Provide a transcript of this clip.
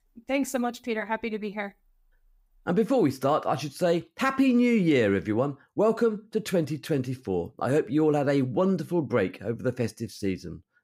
Thanks so much, Peter. Happy to be here. And before we start, I should say, Happy New Year, everyone. Welcome to 2024. I hope you all had a wonderful break over the festive season.